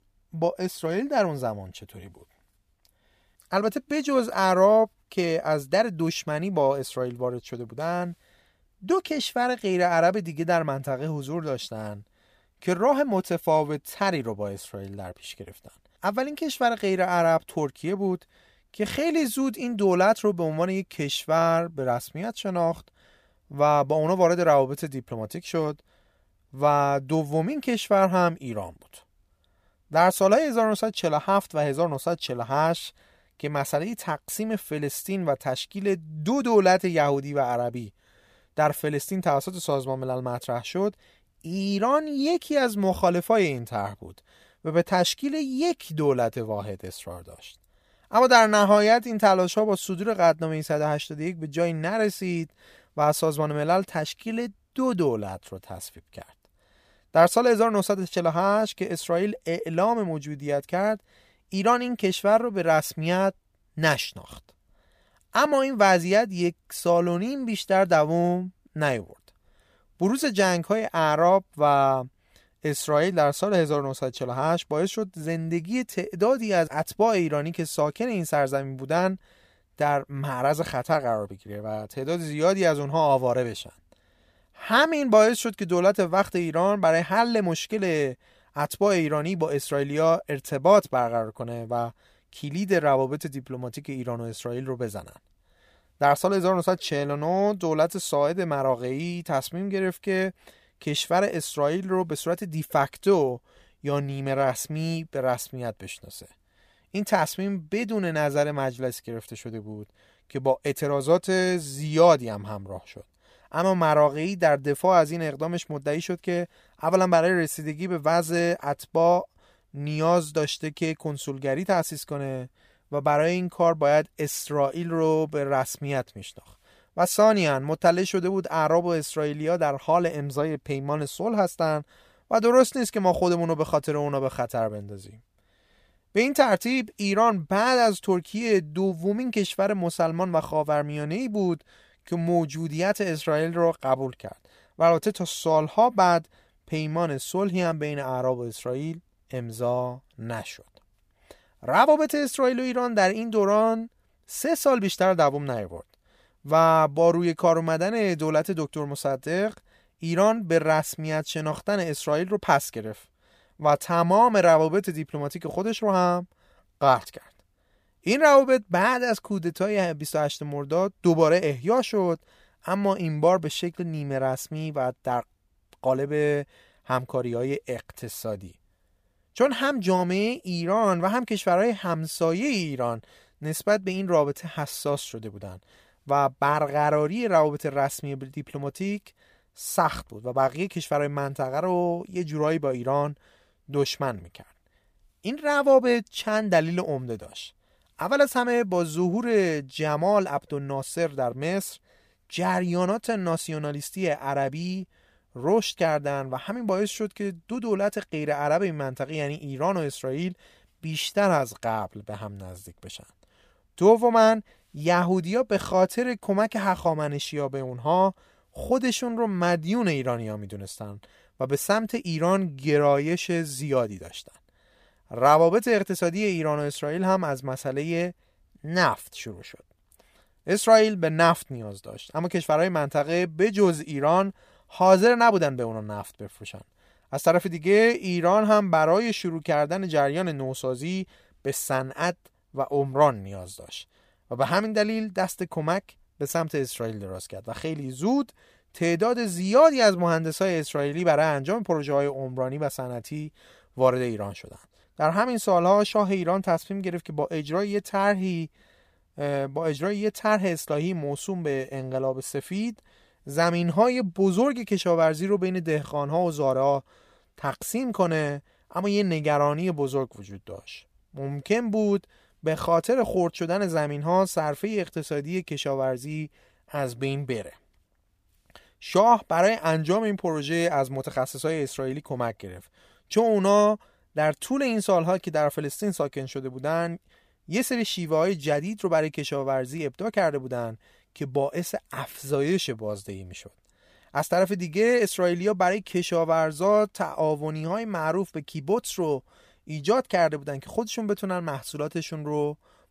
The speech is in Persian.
با اسرائیل در اون زمان چطوری بود البته بجز عرب که از در دشمنی با اسرائیل وارد شده بودند دو کشور غیر عرب دیگه در منطقه حضور داشتند که راه متفاوت تری رو با اسرائیل در پیش گرفتن اولین کشور غیر عرب ترکیه بود که خیلی زود این دولت رو به عنوان یک کشور به رسمیت شناخت و با اونا وارد روابط دیپلماتیک شد و دومین کشور هم ایران بود در سالهای 1947 و 1948 که مسئله تقسیم فلسطین و تشکیل دو دولت یهودی و عربی در فلسطین توسط سازمان ملل مطرح شد ایران یکی از مخالفای این طرح بود و به تشکیل یک دولت واحد اصرار داشت اما در نهایت این تلاش ها با صدور قدنامه 181 به جایی نرسید و از سازمان ملل تشکیل دو دولت رو تصویب کرد. در سال 1948 که اسرائیل اعلام موجودیت کرد، ایران این کشور رو به رسمیت نشناخت. اما این وضعیت یک سال و نیم بیشتر دوام نیورد. بروز جنگ های عرب و اسرائیل در سال 1948 باعث شد زندگی تعدادی از اتباع ایرانی که ساکن این سرزمین بودند در معرض خطر قرار بگیره و تعداد زیادی از اونها آواره بشن همین باعث شد که دولت وقت ایران برای حل مشکل اتباع ایرانی با اسرائیلیا ارتباط برقرار کنه و کلید روابط دیپلماتیک ایران و اسرائیل رو بزنن در سال 1949 دولت ساعد مراقعی تصمیم گرفت که کشور اسرائیل رو به صورت دیفکتو یا نیمه رسمی به رسمیت بشناسه. این تصمیم بدون نظر مجلس گرفته شده بود که با اعتراضات زیادی هم همراه شد اما مراقعی در دفاع از این اقدامش مدعی شد که اولا برای رسیدگی به وضع اتباع نیاز داشته که کنسولگری تأسیس کنه و برای این کار باید اسرائیل رو به رسمیت میشناخت و ثانیا مطلع شده بود اعراب و اسرائیلیا در حال امضای پیمان صلح هستند و درست نیست که ما خودمون رو به خاطر اونا به خطر بندازیم به این ترتیب ایران بعد از ترکیه دومین کشور مسلمان و خاورمیانه بود که موجودیت اسرائیل را قبول کرد و تا سالها بعد پیمان صلحی هم بین عرب و اسرائیل امضا نشد روابط اسرائیل و ایران در این دوران سه سال بیشتر دوام نیاورد و با روی کار آمدن دولت دکتر مصدق ایران به رسمیت شناختن اسرائیل را پس گرفت و تمام روابط دیپلماتیک خودش رو هم قطع کرد این روابط بعد از کودتای 28 مرداد دوباره احیا شد اما این بار به شکل نیمه رسمی و در قالب همکاری های اقتصادی چون هم جامعه ایران و هم کشورهای همسایه ایران نسبت به این رابطه حساس شده بودند و برقراری روابط رسمی دیپلماتیک سخت بود و بقیه کشورهای منطقه رو یه جورایی با ایران دشمن میکرد این روابط چند دلیل عمده داشت اول از همه با ظهور جمال عبد الناصر در مصر جریانات ناسیونالیستی عربی رشد کردند و همین باعث شد که دو دولت غیر عرب این منطقه یعنی ایران و اسرائیل بیشتر از قبل به هم نزدیک بشن دوما یهودیا به خاطر کمک هخامنشی‌ها به اونها خودشون رو مدیون ایرانی‌ها دونستند. و به سمت ایران گرایش زیادی داشتند. روابط اقتصادی ایران و اسرائیل هم از مسئله نفت شروع شد. اسرائیل به نفت نیاز داشت اما کشورهای منطقه به جز ایران حاضر نبودن به اونا نفت بفروشند. از طرف دیگه ایران هم برای شروع کردن جریان نوسازی به صنعت و عمران نیاز داشت و به همین دلیل دست کمک به سمت اسرائیل درست کرد و خیلی زود تعداد زیادی از مهندس های اسرائیلی برای انجام پروژه های عمرانی و صنعتی وارد ایران شدند در همین سال ها شاه ایران تصمیم گرفت که با اجرای یه طرحی با اجرای یه طرح اصلاحی موسوم به انقلاب سفید زمین های بزرگ کشاورزی رو بین دهخان ها و ها تقسیم کنه اما یه نگرانی بزرگ وجود داشت ممکن بود به خاطر خرد شدن زمین ها صرفه اقتصادی کشاورزی از بین بره شاه برای انجام این پروژه از متخصص های اسرائیلی کمک گرفت چون اونا در طول این سالها که در فلسطین ساکن شده بودند یه سری شیوه های جدید رو برای کشاورزی ابدا کرده بودند که باعث افزایش بازدهی می شد. از طرف دیگه اسرائیلیا برای کشاورزا تعاونی های معروف به کیبوتس رو ایجاد کرده بودند که خودشون بتونن محصولاتشون رو